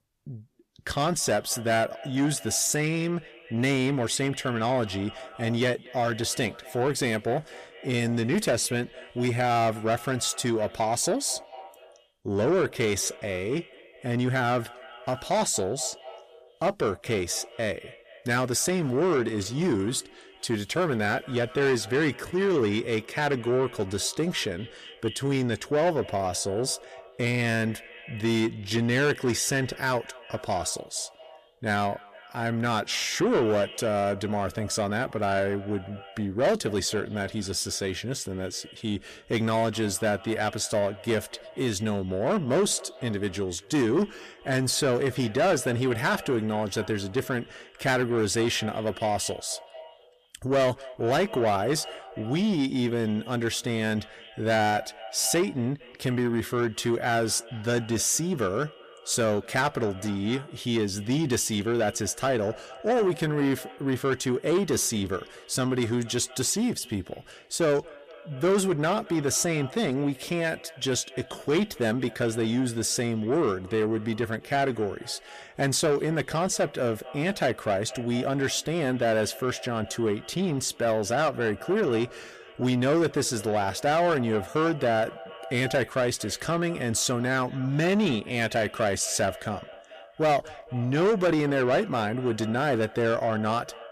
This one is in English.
concepts that use the same name or same terminology and yet are distinct. For example, in the New Testament, we have reference to apostles, lowercase a, and you have apostles, uppercase A. Now, the same word is used to determine that, yet there is very clearly a categorical distinction between the 12 apostles and the generically sent out apostles. Now, I'm not sure what uh, Demar thinks on that, but I would be relatively certain that he's a cessationist and that he acknowledges that the apostolic gift is no more. Most individuals do. And so if he does, then he would have to acknowledge that there's a different categorization of apostles. Well, likewise, we even understand that Satan can be referred to as the deceiver. So, capital D, he is the deceiver, that's his title. Or we can re- refer to a deceiver, somebody who just deceives people. So, those would not be the same thing. We can't just equate them because they use the same word. There would be different categories. And so, in the concept of Antichrist, we understand that as 1 John 2 18 spells out very clearly, we know that this is the last hour, and you have heard that. Antichrist is coming, and so now many antichrists have come. Well, nobody in their right mind would deny that there are not